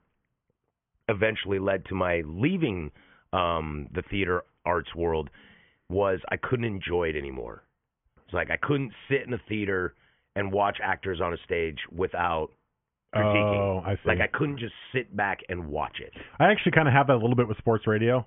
eventually led to my leaving um, the theater arts world was i couldn't enjoy it anymore it's like i couldn't sit in a theater and watch actors on a stage without critiquing oh, i see. like i couldn't just sit back and watch it i actually kind of have that a little bit with sports radio